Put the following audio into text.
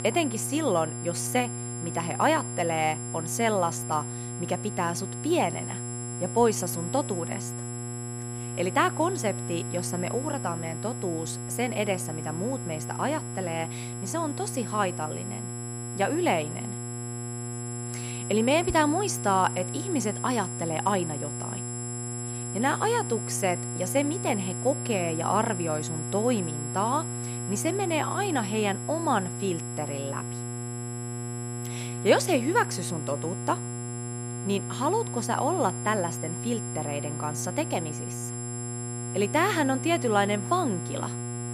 Etenkin silloin, jos se, mitä he ajattelee, on sellaista, mikä pitää sut pienenä ja poissa sun totuudesta. Eli tämä konsepti, jossa me uhrataan meidän totuus sen edessä, mitä muut meistä ajattelee, niin se on tosi haitallinen ja yleinen. Eli meidän pitää muistaa, että ihmiset ajattelee aina jotain. Ja nämä ajatukset ja se, miten he kokee ja arvioi sun toimintaa, niin se menee aina heidän oman filterin läpi. Ja jos he ei hyväksy sun totuutta, niin haluatko sä olla tällaisten filtereiden kanssa tekemisissä? Eli tämähän on tietynlainen vankila.